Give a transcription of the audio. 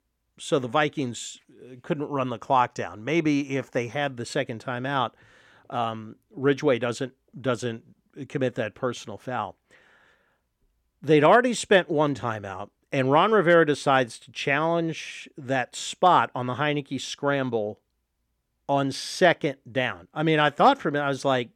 So the Vikings couldn't run the clock down. Maybe if they had the second timeout, um, Ridgeway doesn't, doesn't commit that personal foul. They'd already spent one timeout, and Ron Rivera decides to challenge that spot on the Heineke scramble on second down. I mean, I thought for a minute, I was like,